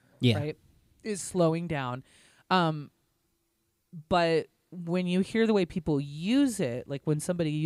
Yeah. Right. Is slowing down. Um. But. When you hear the way people use it, like when somebody